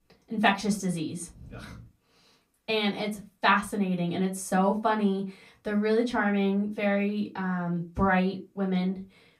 infectious disease Ugh. and it's fascinating and it's so funny they're really charming very um, bright women